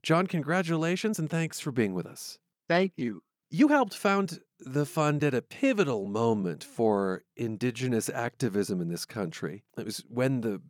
John congratulations and thanks for being with us thank you you helped found the fund at a pivotal moment for indigenous activism in this country. It was when the